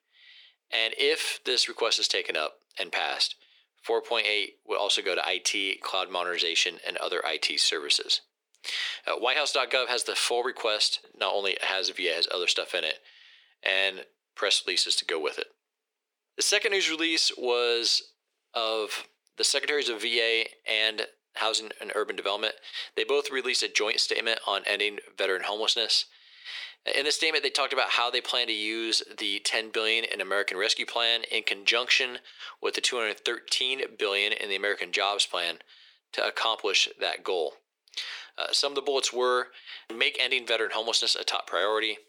and if this request is taken up and passed. 4.8 will also go to it cloud modernization and other it services uh, whitehouse.gov has the full request not only has va has other stuff in it and press releases to go with it the second news release was of the secretaries of va and housing and urban development they both released a joint statement on ending veteran homelessness in this statement, they talked about how they plan to use the $10 billion in American Rescue Plan in conjunction with the $213 billion in the American Jobs Plan to accomplish that goal. Uh, some of the bullets were: make ending veteran homelessness a top priority,